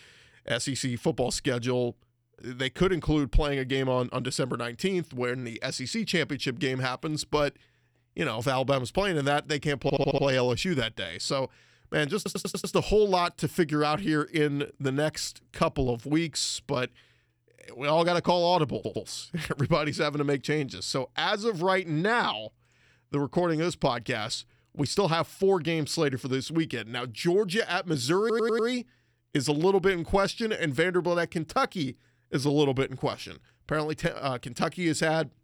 uh, SEC football schedule, they could include playing a game on, on December 19th when the SEC championship game happens. But, you know, if Alabama's playing in that, they can't play LSU that day. So, man, just a whole lot to figure out here in the next couple of weeks. But we all got to call audibles. Everybody's having to make changes. So, as of right now, the recording of this podcast, we still have four games slated for this weekend. Now, Georgia at Missouri is a little bit in question, and Vanderbilt at Kentucky. Is a little bit in question. Apparently, uh, Kentucky has had